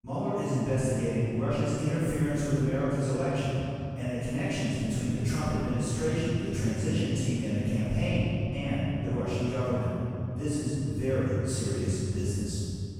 Mueller is investigating Russia's interference with America's election and the connections between the Trump administration, the transition team, and the campaign, and the Russian government. This is very serious business.